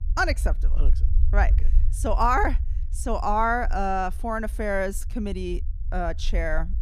unacceptable, unacceptable, right? Okay. So our so our uh, foreign affairs committee uh, chair